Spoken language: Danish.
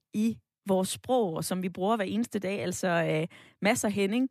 i vores sprog, og som vi bruger hver eneste dag. Altså uh, masser af hende,